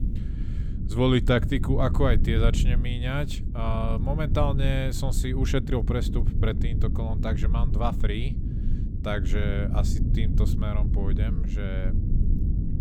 zvoliť taktiku, ako aj tie začne míňať. A momentálne som si ušetril prestup pred týmto kolom, takže mám dva free takže asi týmto smerom pôjdem, že